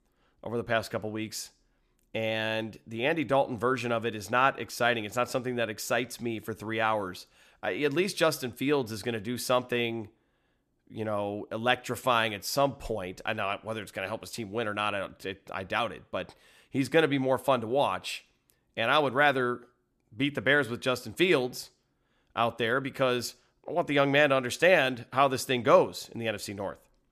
over the past couple of weeks and the Andy Dalton version of it is not exciting. It's not something that excites me for three hours. I, at least Justin Fields is going to do something, you know, electrifying at some point. I don't know whether it's going to help his team win or not. I, don't, it, I doubt it, but he's going to be more fun to watch. And I would rather beat the Bears with Justin Fields out there because I want the young man to understand how this thing goes in the NFC North.